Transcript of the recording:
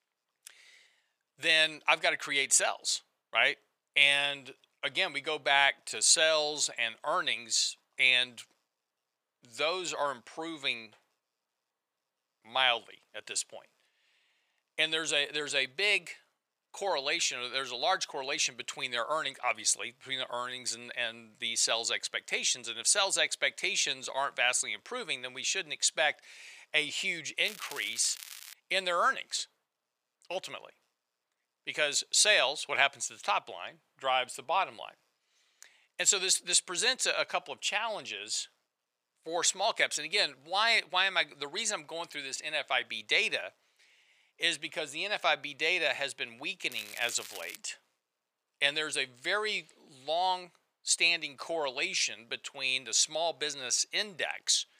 then I've got to create sales, right? And again, we go back to sales and earnings, and those are improving mildly at this point. And there's a there's a big correlation or there's a large correlation between their earnings, obviously, between the earnings and, and the sales expectations. And if sales expectations aren't vastly improving, then we shouldn't expect a huge increase in their earnings, ultimately. Because sales, what happens to the top line, drives the bottom line. And so this this presents a, a couple of challenges for small caps. And again, why why am I the reason I'm going through this NFIB data is because the NFIB data has been weakening as of late. And there's a very long standing correlation between the small business index,